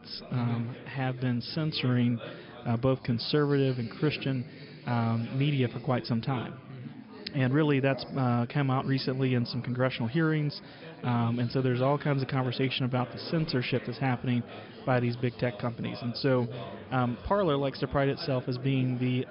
um, mm-hmm. have been censoring uh, both conservative and christian um, media for quite some time mm-hmm and really that's uh, come out recently in some congressional hearings. Um, and so there's all kinds of conversation about the censorship that's happening by these big tech companies. and so mm-hmm. um, parlor likes to pride itself as being the